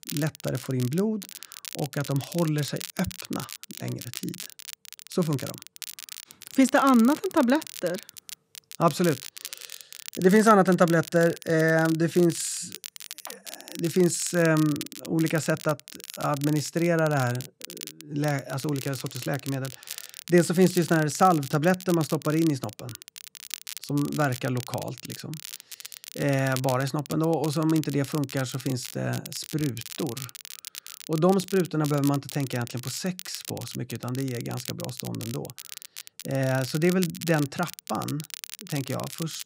lättare får in blod och att de håller sig öppna längre tid. Så funkar de. Finns det annat än tabletter? Absolut. Det finns annat än tabletter. Eh, det finns, det finns eh, olika sätt att administrera det här, Lä, Alltså olika sorters läkemedel. Dels så finns det ju såna här salvtabletter man stoppar in i snoppen som verkar lokalt, liksom. eh, bara i snoppen. Då. Och om inte det funkar så finns det sprutor. Och De sprutorna behöver man inte tänka egentligen på sex på så mycket utan det ger ganska bra stånd ändå. Eh, så det är väl den trappan tänker jag